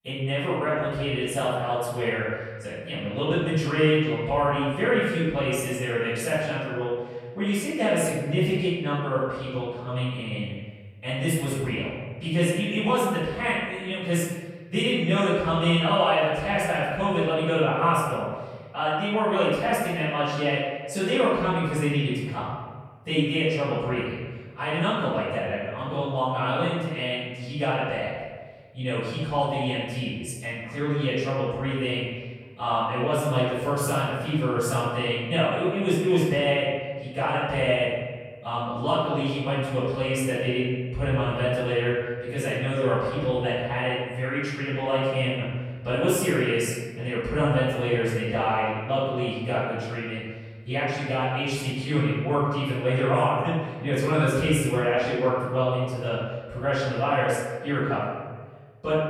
it never replicated itself elsewhere so you know a little bit of madrid lombardy very few places there are the exception not the rule where you seem to have a significant number of people coming in and this was real because it, it wasn't dependent you know because they didn't know to come in oh i have a test i have covid let me go to the hospital uh, they weren't really testing that much yet so they were coming because they needed to come they, they had trouble breathing. I had an uncle like that. I had an uncle in Long Island, and he got it bad. You know, he called the EMTs, and clearly he had trouble breathing. Um, it wasn't like the first sign of fever or something. No, it, it was it was bad. He got it bad. Um, luckily, he went to a place that they didn't put him on a ventilator because I know there are people that had it very treatable, like him, but it was serious and they were put on ventilators and they died. Luckily, he got good treatment. He actually got HCQ and it worked even later on. you know, it's one of those cases where it actually worked well into the progression of the virus. He recovered. But